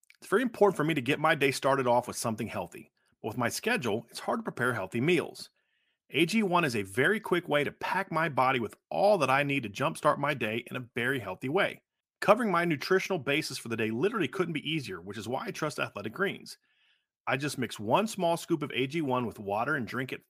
It's very important for me to get my day started off with something healthy, but with my schedule, it's hard to prepare healthy meals. AG1 is a very quick way to pack my body with all that I need to jumpstart my day in a very healthy way. Covering my nutritional basis for the day literally couldn't be easier, which is why I trust Athletic Greens. I just mix one small scoop of AG1 with water and drink it